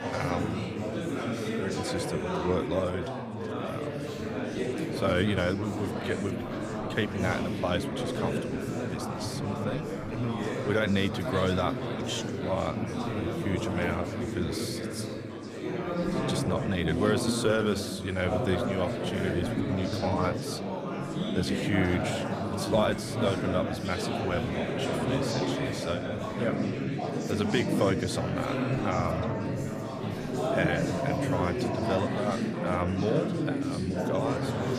um, very consistent with the workload. Um, so you know we, we've we've, we've keeping that in a place which is comfortable for the business sort of thing. Mm-hmm. we don't need to grow that extra uh, a huge amount because it's just not needed. whereas the service, you know, with these new opportunities with new clients, there's a huge, it's like it's mm-hmm. opened up this massive web of opportunity essentially. so, yeah, there's a big focus on that um, and, and trying to develop that um, more, uh, yeah. more guys,